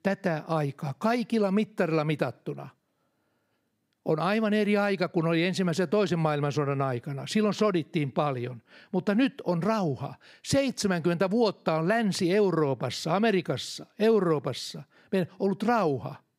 tätä aikaa kaikilla mittarilla mitattuna. On aivan eri aika kuin oli ensimmäisen ja toisen maailmansodan aikana. Silloin sodittiin paljon, mutta nyt on rauha. 70 vuotta on länsi-Euroopassa, Amerikassa, Euroopassa on ollut rauha.